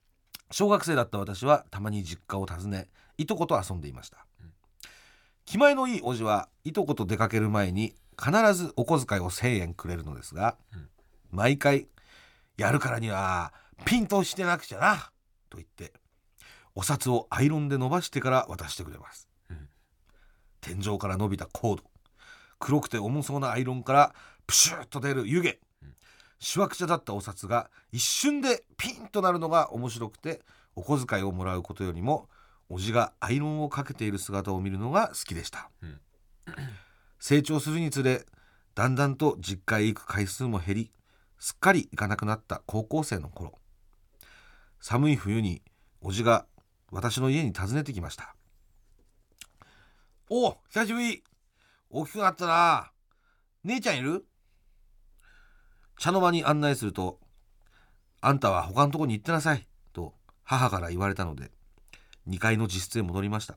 小学生だった私はたまに実家を訪ねいとこと遊んでいました、うん、気前のいいおじはいとこと出かける前に必ずお小遣いを1,000円くれるのですが、うん、毎回「やるからにはピンとしてなくちゃな」と言ってお札をアイロンで伸ばしてから渡してくれます、うん、天井から伸びたコード黒くて重そうなアイロンからプシュッと出る湯気しわくちゃだったお札が一瞬でピンとなるのが面白くてお小遣いをもらうことよりもおじがアイロンをかけている姿を見るのが好きでした、うん、成長するにつれだんだんと実家へ行く回数も減りすっかり行かなくなった高校生の頃寒い冬におじが私の家に訪ねてきましたお久しぶり大きくなったな姉ちゃんいる茶の間に案内すると、あんたは他のところに行ってなさい。と母から言われたので、2階の自室へ戻りました